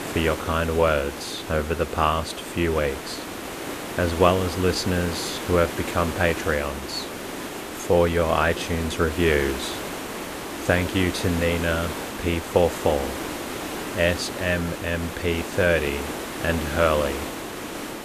for your kind words over the past few weeks, as well as listeners who have become Patreons for your iTunes reviews. Thank you to Nina P44, SMMP30, and Hurley.